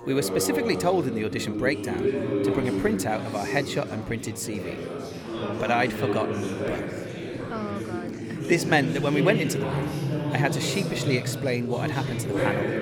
we were specifically told in the audition breakdown to bring a printout of our headshot and printed CV. Oh, God. But I'd forgotten both. Oh, God. This meant that when we went into the room, I had to sheepishly explain what had happened to the panel,